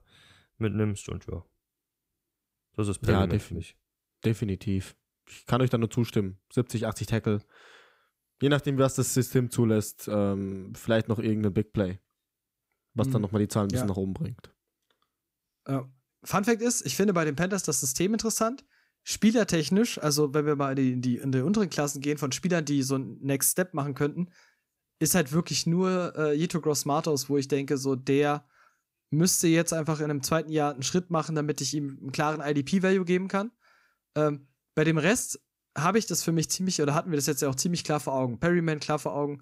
mitnimmst und ja. Das ist Ja, def- definitiv. Ich kann euch da nur zustimmen. 70, 80 Tackle. Je nachdem, was das System zulässt, ähm, vielleicht noch irgendein Big Play. Was mhm. dann nochmal die Zahlen ja. ein bisschen nach oben bringt. Uh, Fun Fact ist, ich finde bei den Panthers das System interessant spielertechnisch, also wenn wir mal in die, in, die, in die unteren Klassen gehen von Spielern, die so ein Next Step machen könnten, ist halt wirklich nur äh, Gross martos wo ich denke, so der müsste jetzt einfach in einem zweiten Jahr einen Schritt machen, damit ich ihm einen klaren IDP-Value geben kann. Ähm, bei dem Rest habe ich das für mich ziemlich, oder hatten wir das jetzt ja auch ziemlich klar vor Augen, Perryman klar vor Augen,